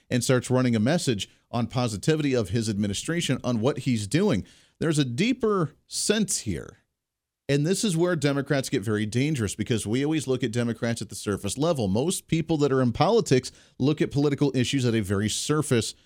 and starts running a message on positivity of his administration on what he's doing there's a deeper sense here. And this is where Democrats get very dangerous because we always look at Democrats at the surface level. Most people that are in politics look at political issues at a very surface